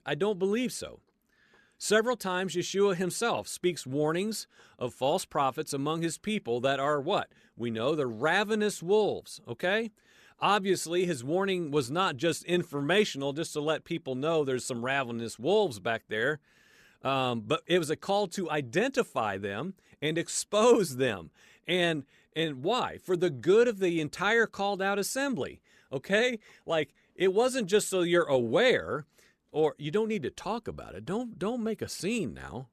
i don't believe so several times yeshua himself speaks warnings of false prophets among his people that are what we know the ravenous wolves okay obviously his warning was not just informational just to let people know there's some ravenous wolves back there um, but it was a call to identify them and expose them and and why for the good of the entire called out assembly okay like it wasn't just so you're aware or you don't need to talk about it. Don't don't make a scene now.